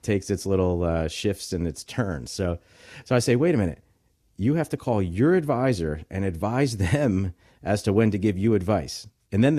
takes its little uh, shifts and its turns. So, so I say, wait a minute. You have to call your advisor and advise them as to when to give you advice, and then